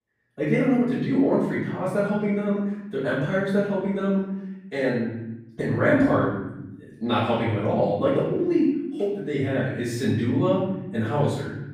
Like they don't know what to do. Orn Free Taa's not helping them, the Empire's not helping them, and and rampart not helping him at all like the only hope that they have is sindula and hauser